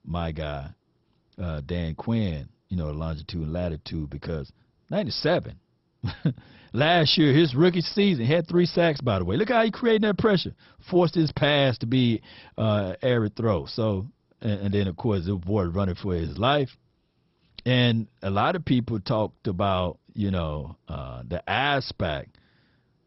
my guy uh dan quinn you know longitude and latitude because 97 last year his rookie season had three sacks by the way look how he created that pressure forced his pass to be uh arid throw so and then of course the board running for his life, and a lot of people talked about you know uh, the aspect